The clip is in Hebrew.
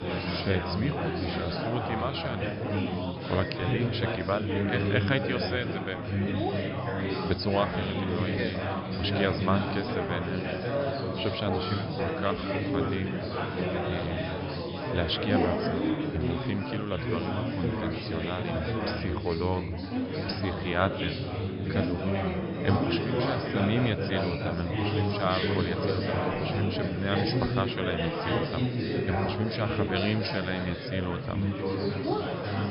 שהצמיחו אותי, שעשו אותי מה שאני. כל הכלים שקיבלתי, איך, איך הייתי עושה את זה ב... בצורה אחרת, אם לא הייתי כן. משקיע זמן, כסף ואנרגיה. אני חושב שאנשים כל כך פוחדים. להשקיע בעצמם. הם הולכים כאילו לדברים הקונבנציונליים, פסיכולוג, פסיכיאטר, כדורים. הם חושבים שהסמים יצילו אותם, הם חושבים שהאלכוהול יציל אותם, הם חושבים שבני המשפחה שלהם יצילו אותם, הם חושבים שהחברים שלהם יצילו אותם.